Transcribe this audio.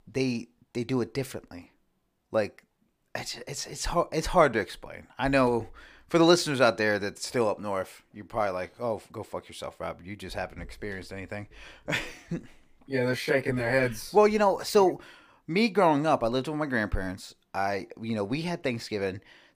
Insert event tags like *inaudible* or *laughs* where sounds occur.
they they do it differently. Like, it's it's it's hard, it's hard to explain. I know for the listeners out there that's still up north, you're probably like, "Oh, go fuck yourself, Rob. You just haven't experienced anything." *laughs* yeah, they're shaking their heads. Well, you know, so me growing up, I lived with my grandparents. I, you know, we had Thanksgiving.